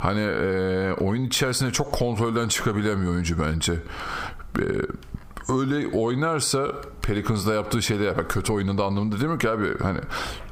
hani e, oyun içerisinde çok kontrolden çıkabilen bir oyuncu bence. E, öyle oynarsa Pelicans'da yaptığı şeyde Kötü oynadığı anlamında değil mi ki abi? Hani